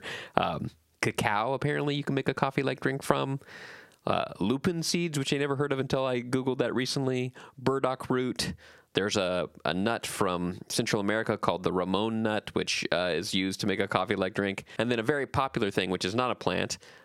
Um, cacao, apparently, you can make a coffee like drink from. Uh, lupin seeds, which I never heard of until I Googled that recently. Burdock root. There's a, a nut from Central America called the Ramon nut, which uh, is used to make a coffee like drink. And then a very popular thing, which is not a plant.